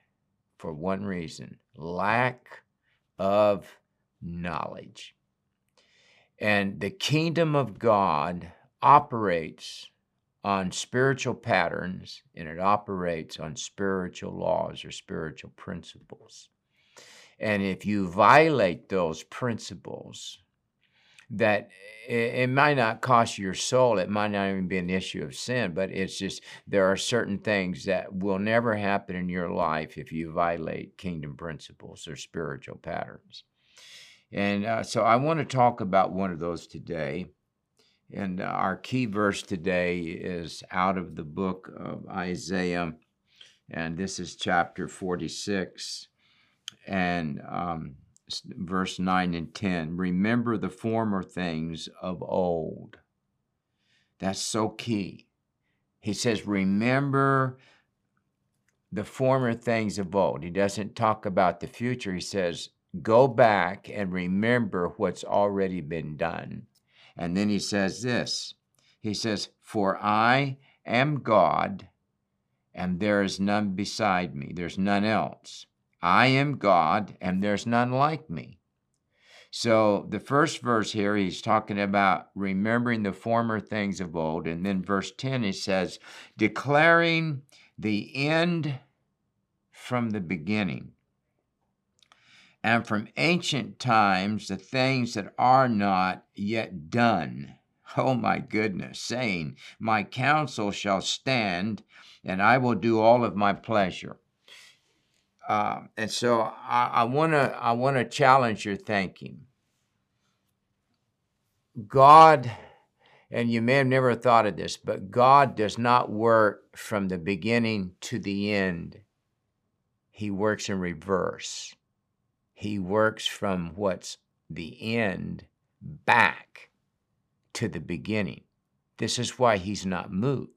for one reason lack of knowledge. And the kingdom of God operates. On spiritual patterns, and it operates on spiritual laws or spiritual principles. And if you violate those principles, that it might not cost your soul. It might not even be an issue of sin. But it's just there are certain things that will never happen in your life if you violate kingdom principles or spiritual patterns. And uh, so, I want to talk about one of those today and our key verse today is out of the book of isaiah and this is chapter 46 and um, verse 9 and 10 remember the former things of old that's so key he says remember the former things of old he doesn't talk about the future he says go back and remember what's already been done and then he says this. He says, For I am God, and there is none beside me. There's none else. I am God, and there's none like me. So the first verse here, he's talking about remembering the former things of old. And then verse 10, he says, declaring the end from the beginning. And from ancient times, the things that are not yet done. Oh my goodness, saying, My counsel shall stand and I will do all of my pleasure. Uh, and so I, I, wanna, I wanna challenge your thinking. God, and you may have never thought of this, but God does not work from the beginning to the end, He works in reverse. He works from what's the end back to the beginning. This is why he's not